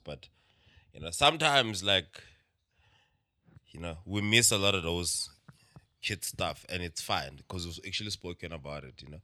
but, you know, sometimes, like, you know, we miss a lot of those kids' stuff, and it's fine because we've actually spoken about it, you know.